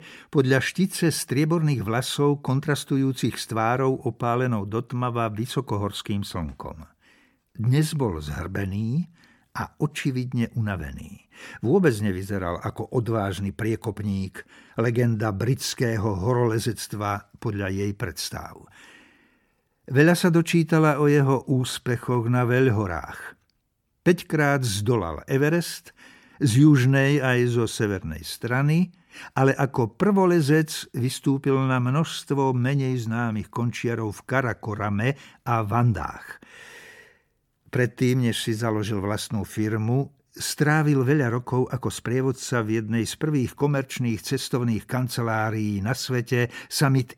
podľa štice strieborných vlasov kontrastujúcich s tvárou opálenou do tmava vysokohorským slnkom. Dnes bol zhrbený, a očividne unavený. Vôbec nevyzeral ako odvážny priekopník, legenda britského horolezectva podľa jej predstav. Veľa sa dočítala o jeho úspechoch na Veľhorách. Peťkrát zdolal Everest, z južnej aj zo severnej strany, ale ako prvolezec vystúpil na množstvo menej známych končiarov v Karakorame a Vandách. Predtým, než si založil vlastnú firmu, strávil veľa rokov ako sprievodca v jednej z prvých komerčných cestovných kancelárií na svete Summit